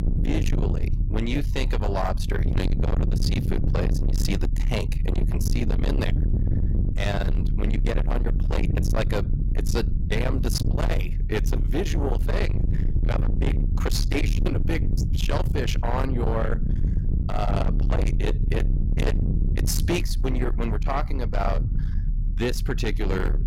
visually when you think of a lobster you know you go to the seafood place and you see the tank and you can see them in there and when you get it on your plate, it's like a it's a damn display. It's a visual thing. You have a big crustacean, a big shellfish on your uh, plate. It it it it speaks when you're when we're talking about this particular